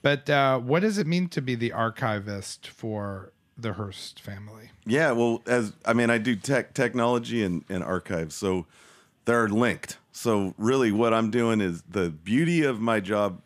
But uh, what does it mean to be the archivist for the Hearst family? Yeah. Well, as I mean, I do tech technology and, and archives. So they're linked. So really, what I'm doing is the beauty of my job